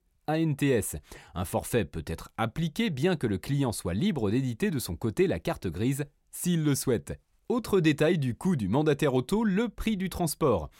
ANTS. Un forfait peut être appliqué bien que le client soit libre d'éditer de son côté la carte grise s'il le souhaite. Autre détail du coût du mandataire auto, le prix du transport.